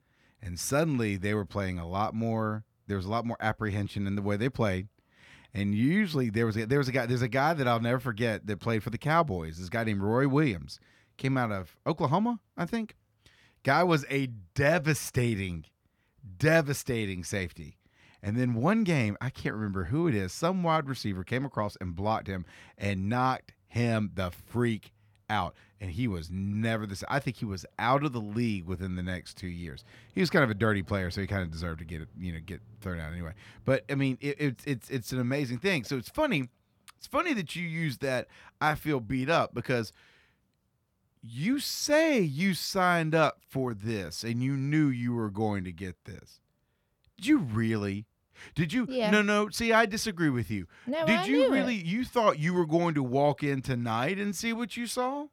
and suddenly they were playing a lot more. There was a lot more apprehension in the way they played, and usually there was a, there was a guy there's a guy that I'll never forget that played for the Cowboys. This guy named Roy Williams came out of Oklahoma, I think guy was a devastating devastating safety and then one game i can't remember who it is some wide receiver came across and blocked him and knocked him the freak out and he was never this i think he was out of the league within the next two years he was kind of a dirty player so he kind of deserved to get you know get thrown out anyway but i mean it, it's it's it's an amazing thing so it's funny it's funny that you use that i feel beat up because you say you signed up for this and you knew you were going to get this did you really did you yes. no no see i disagree with you no, did I you knew really it. you thought you were going to walk in tonight and see what you saw